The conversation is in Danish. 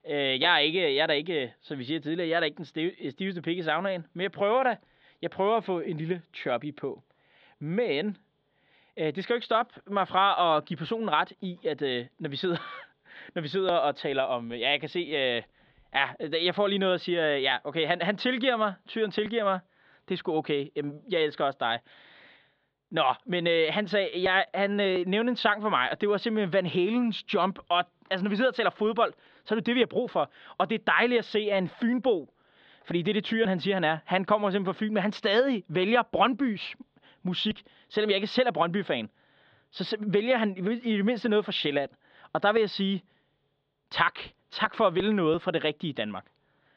jeg, er ikke, jeg er da ikke, som vi siger tidligere, jeg er der ikke den stiveste pik i saunaen. Men jeg prøver da. Jeg prøver at få en lille chubby på. Men det skal jo ikke stoppe mig fra at give personen ret i, at når vi sidder, når vi sidder og taler om, ja, jeg kan se, ja, jeg får lige noget at sige, ja, okay, han, han tilgiver mig, tyren tilgiver mig, det er sgu okay, Jamen, jeg elsker også dig. Nå, men uh, han sag, ja, han uh, nævnte en sang for mig, og det var simpelthen Van Halens Jump, og altså, når vi sidder og taler fodbold, så er det det, vi har brug for, og det er dejligt at se af en fynbo, fordi det er det, tyren han siger, han er. Han kommer simpelthen fra Fyn, men han stadig vælger Brøndbys musik, selvom jeg ikke selv er Brøndby-fan, så vælger han i det mindste noget fra Sjælland. Og der vil jeg sige tak. Tak for at vælge noget fra det rigtige i Danmark.